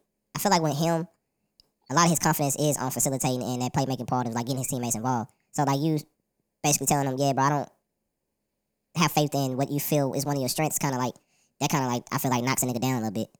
I feel like when him, a lot of his confidence is on facilitating and that playmaking part of like getting his teammates involved. So, like, you basically telling him, Yeah, bro, I don't have faith in what you feel is one of your strengths, kind of like that kind of like, I feel like knocks a nigga down a little bit.